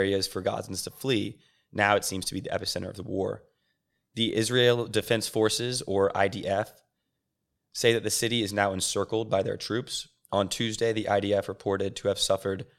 for Gazans to flee. Now it seems to be the epicenter of the war. The Israel Defense Forces, or IDF, say that the city is now encircled by their troops. On Tuesday, the IDF reported to have suffered